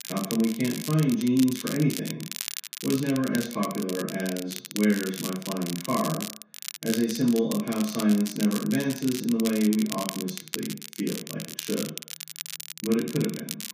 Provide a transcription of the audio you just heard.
How come we can't find genes for anything was never as popular as Where's my flying car? as a symbol of how science never advances in the way we optimistically feel like it should. But it could have been.